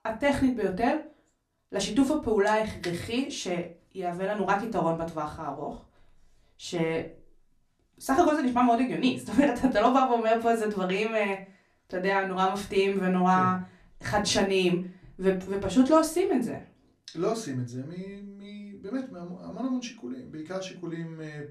הטכנית ביותר, לשיתוף הפעולה ההכרחי, שיהווה לנו רק יתרון בטווח הארוך, שבסך הכל זה נשמע מאוד הגיוני. זאת אומרת, אתה לא בא ואומר פה איזה דברים, אתה יודע, נורא מפתיעים ונורא כן. חדשניים, ו- ופשוט לא עושים את זה. לא עושים את זה, מ, מ, באמת, מהמון המון שיקולים, בעיקר שיקולים אה,